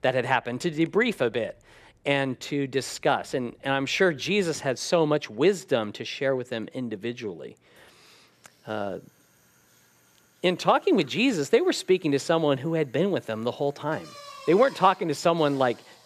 that had happened, to debrief a bit and to discuss. And, and I'm sure Jesus had so much wisdom to share with them individually. Uh, in talking with Jesus, they were speaking to someone who had been with them the whole time. They weren't talking to someone like